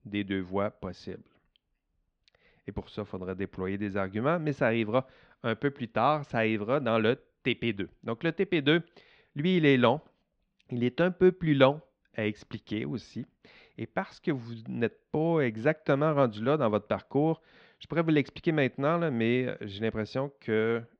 des deux voies possibles. Et pour ça, il faudra déployer des arguments, mais ça arrivera un peu plus tard, ça arrivera dans le TP2. Donc le TP2, lui, il est long. Il est un peu plus long à expliquer aussi. Et parce que vous n'êtes pas exactement rendu là dans votre parcours, je pourrais vous l'expliquer maintenant, là, mais j'ai l'impression que euh,